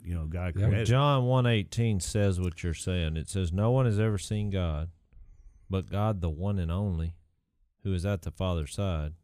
You know, God. Yeah. Created- well, John one eighteen says what you are saying. It says, "No one has ever seen God, but God, the one and only, who is at the Father's side,